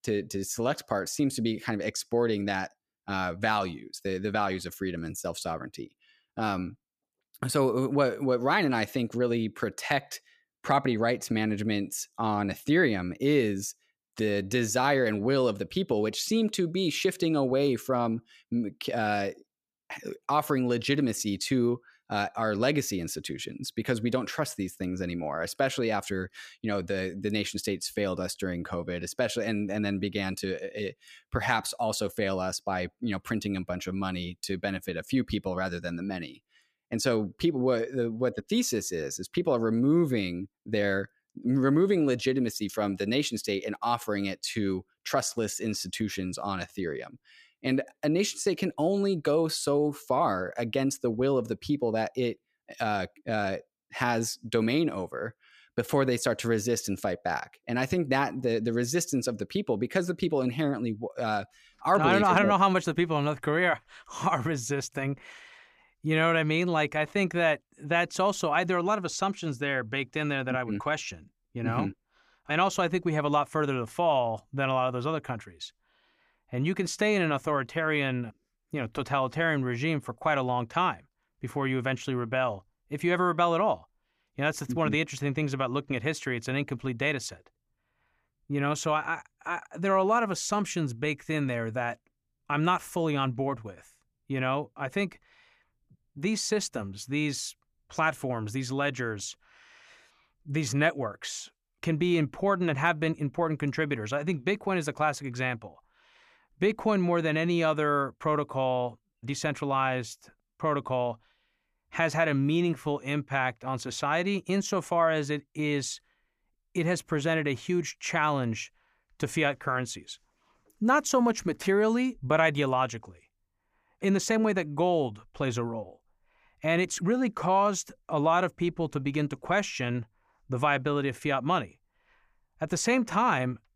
to, to select parts, seems to be kind of exporting that uh, values the the values of freedom and self-sovereignty. Um, so what what Ryan and I think really protect property rights management on Ethereum is. The desire and will of the people, which seem to be shifting away from uh, offering legitimacy to uh, our legacy institutions, because we don't trust these things anymore. Especially after you know the the nation states failed us during COVID, especially and, and then began to uh, perhaps also fail us by you know printing a bunch of money to benefit a few people rather than the many. And so, people what the, what the thesis is is people are removing their. Removing legitimacy from the nation state and offering it to trustless institutions on Ethereum, and a nation state can only go so far against the will of the people that it uh, uh, has domain over before they start to resist and fight back. And I think that the the resistance of the people, because the people inherently are. Uh, no, I don't, know, I don't what, know how much the people in North Korea are resisting you know what i mean? like, i think that that's also, I, there are a lot of assumptions there baked in there that mm-hmm. i would question, you know. Mm-hmm. and also, i think we have a lot further to fall than a lot of those other countries. and you can stay in an authoritarian, you know, totalitarian regime for quite a long time before you eventually rebel, if you ever rebel at all. you know, that's mm-hmm. one of the interesting things about looking at history. it's an incomplete data set. you know, so I, I, I, there are a lot of assumptions baked in there that i'm not fully on board with. you know, i think, these systems, these platforms, these ledgers, these networks can be important and have been important contributors. I think Bitcoin is a classic example. Bitcoin more than any other protocol, decentralized protocol has had a meaningful impact on society insofar as it is it has presented a huge challenge to fiat currencies. Not so much materially but ideologically, in the same way that gold plays a role. And it's really caused a lot of people to begin to question the viability of fiat money. At the same time,